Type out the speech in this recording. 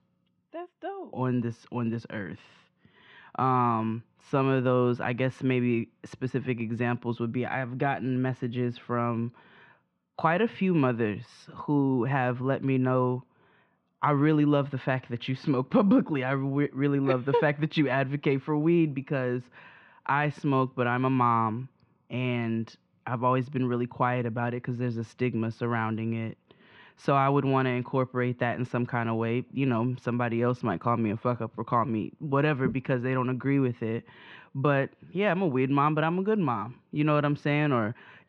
that's dope on this on this earth um some of those i guess maybe specific examples would be i've gotten messages from Quite a few mothers who have let me know. I really love the fact that you smoke publicly. I w- really love the fact that you advocate for weed because I smoke, but I'm a mom. And I've always been really quiet about it because there's a stigma surrounding it. So, I would want to incorporate that in some kind of way. You know, somebody else might call me a fuck up or call me whatever because they don't agree with it. But yeah, I'm a weird mom, but I'm a good mom. You know what I'm saying? Or,